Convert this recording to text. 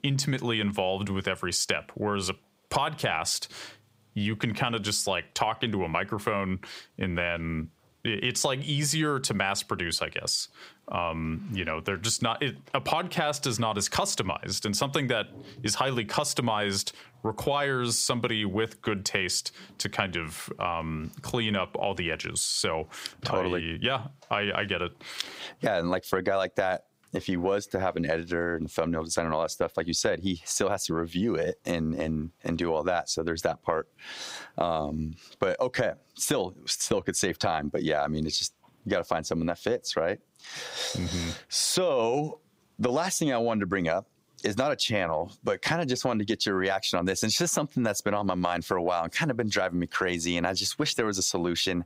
intimately involved with every step. Whereas a podcast, you can kind of just like talk into a microphone and then it's like easier to mass produce, I guess. Um, you know, they're just not. It a podcast is not as customized, and something that is highly customized requires somebody with good taste to kind of um clean up all the edges. So totally, I, yeah, I I get it. Yeah, and like for a guy like that, if he was to have an editor and thumbnail designer and all that stuff, like you said, he still has to review it and and and do all that. So there's that part. Um, but okay, still still could save time. But yeah, I mean, it's just you got to find someone that fits, right? Mm-hmm. so the last thing i wanted to bring up is not a channel but kind of just wanted to get your reaction on this and it's just something that's been on my mind for a while and kind of been driving me crazy and i just wish there was a solution